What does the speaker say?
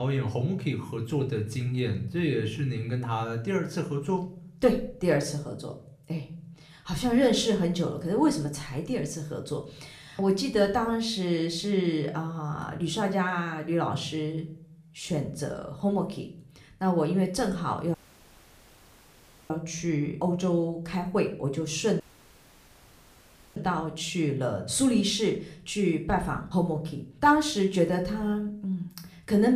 演侯木 K 合作的经验？这也是您跟他第二次合作。对，第二次合作，哎，好像认识很久了，可是为什么才第二次合作？我记得当时是啊、呃，吕少佳吕老师。选择 Homoki，那我因为正好要去欧洲开会，我就顺道去了苏黎世去拜访 Homoki。当时觉得他嗯，可能